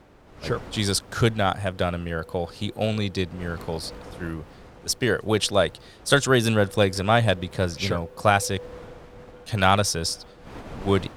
sure. Jesus could not have done a miracle. He only did miracles through the Spirit, which like starts raising red flags in my head because you sure. know, classic canonicists would